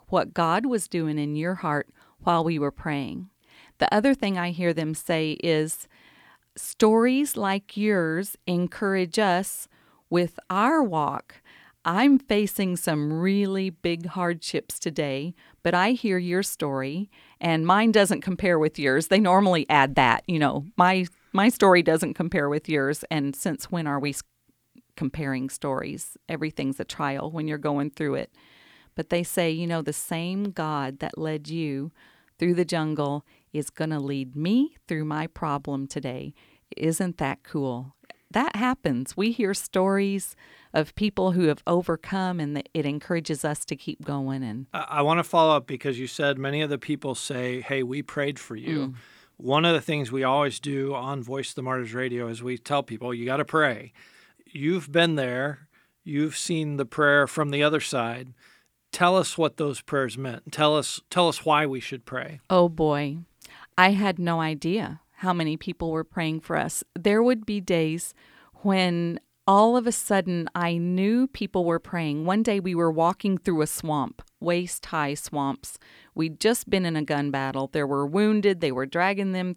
what God was doing in your heart while we were praying. The other thing I hear them say is stories like yours encourage us with our walk. I'm facing some really big hardships today, but I hear your story, and mine doesn't compare with yours. They normally add that, you know. My my story doesn't compare with yours and since when are we comparing stories everything's a trial when you're going through it but they say you know the same god that led you through the jungle is going to lead me through my problem today isn't that cool that happens we hear stories of people who have overcome and it encourages us to keep going and. i, I want to follow up because you said many of the people say hey we prayed for you. Mm. One of the things we always do on Voice of the Martyrs radio is we tell people you got to pray. You've been there, you've seen the prayer from the other side. Tell us what those prayers meant. Tell us tell us why we should pray. Oh boy. I had no idea how many people were praying for us. There would be days when all of a sudden, I knew people were praying. One day, we were walking through a swamp, waist high swamps. We'd just been in a gun battle. There were wounded. They were dragging them